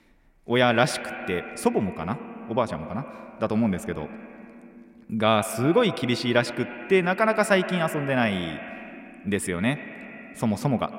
親らしくて祖母もかなおばあちゃんもかなだと思うんですけどがすごい厳しいらしくってなかなか最近遊んでないですよねそもそもが